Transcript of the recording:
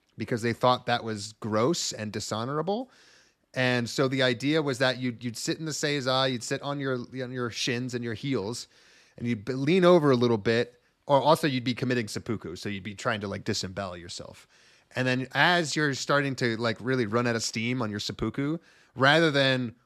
because they thought that was gross and dishonorable and so the idea was that you'd, you'd sit in the seiza you'd sit on your, on your shins and your heels and you'd lean over a little bit or also you'd be committing seppuku so you'd be trying to like disembowel yourself and then as you're starting to like really run out of steam on your seppuku rather than